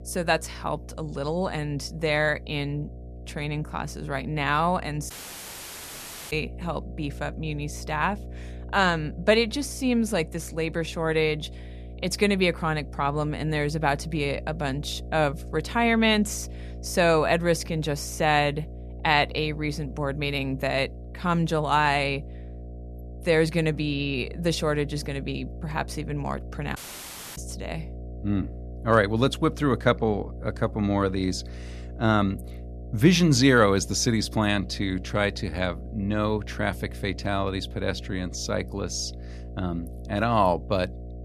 So that's helped a little and they're in training classes right now, and so Hopefully, help beef up Muni's staff, um, but it just seems like this labor shortage—it's going to be a chronic problem. And there's about to be a bunch of retirements. So Ed Riskin just said at a recent board meeting that come July, there's going to be the shortage is going to be perhaps even more pronounced is today. Hmm. All right. Well, let's whip through a couple a couple more of these. Um, Vision Zero is the city's plan to try to have no traffic fatalities, pedestrians, cyclists, um, at all. But